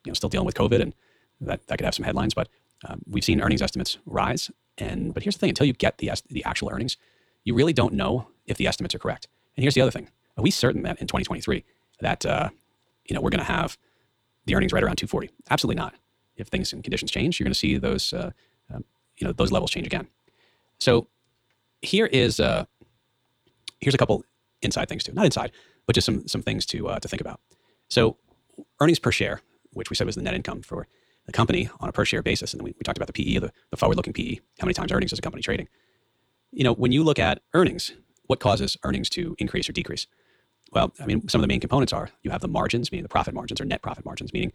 you know, still dealing with COVID and that that could have some headlines. But uh, we've seen earnings estimates rise. and But here's the thing until you get the, est- the actual earnings, you really don't know if the estimates are correct. And here's the other thing Are we certain that in 2023 that, uh, you know, we're going to have, the earnings right around 240 absolutely not if things and conditions change you're going to see those uh, um, you know those levels change again so here is uh here's a couple inside things too not inside but just some some things to uh to think about so earnings per share which we said was the net income for the company on a per share basis. And then we, we talked about the PE of the, the forward looking PE, how many times earnings is a company trading? You know, when you look at earnings, what causes earnings to increase or decrease? Well, I mean, some of the main components are you have the margins, meaning the profit margins or net profit margins, meaning,